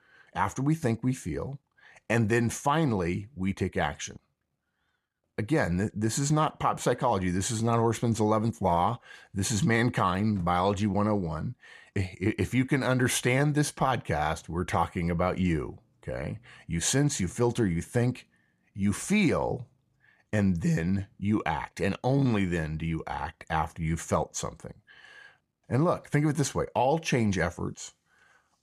after we think we feel. And then finally, we take action. Again, this is not pop psychology. This is not Horseman's 11th law. This is mankind, biology 101. If you can understand this podcast, we're talking about you. Okay. You sense, you filter, you think, you feel, and then you act. And only then do you act after you've felt something. And look, think of it this way all change efforts